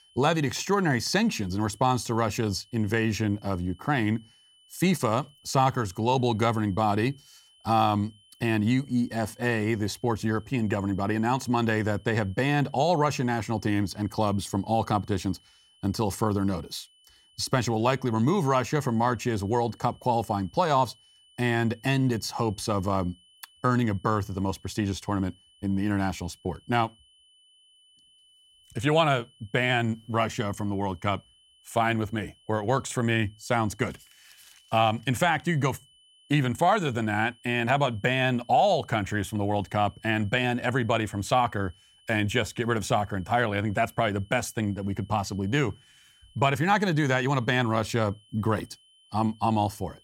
levied extraordinary sanctions in response to Russia's invasion of Ukraine. FIFA, soccer's global governing body, um, and UEFA, the sports European governing body, announced Monday that they have banned all Russian national teams and clubs from all competitions until further notice. The suspension will likely remove Russia from March's World Cup qualifying playoffs and end its hopes of um, earning a berth at the most prestigious tournament in the international sport. Now, if you want to ban Russia from the World Cup, fine with me. Where it works for me, sounds good. Um, in fact, you could go f- even farther than that, and how about ban all countries from the World Cup, and ban everybody from soccer, and just get rid of soccer entirely. I think that's probably the best thing that we could possibly do. But if you're not going to do that, you want to ban Russia, great. I'm, I'm all for it.